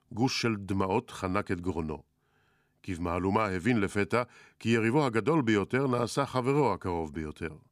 גוש של דמעות חנק את גרונו. כבמהלומה הבין לפתע כי יריבו הגדול ביותר נעשה חברו הקרוב ביותר.